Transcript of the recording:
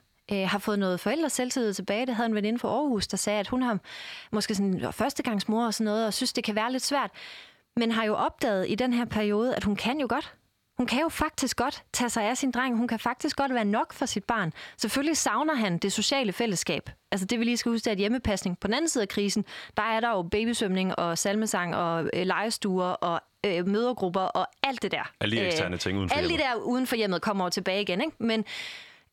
Øh, har fået noget forældres selvtid tilbage. Det havde en veninde fra Aarhus, der sagde, at hun har måske sådan var førstegangsmor og sådan noget, og synes, det kan være lidt svært, men har jo opdaget i den her periode, at hun kan jo godt. Hun kan jo faktisk godt tage sig af sin dreng. Hun kan faktisk godt være nok for sit barn. Selvfølgelig savner han det sociale fællesskab. Altså det, vi lige skal huske, det er et hjemmepasning. På den anden side af krisen, der er der jo babysømning og salmesang og øh, legestuer og øh, mødergrupper og alt det der. Alle de æh, eksterne ting hjemmet. De der uden for hjemmet kommer over tilbage igen. Ikke? Men,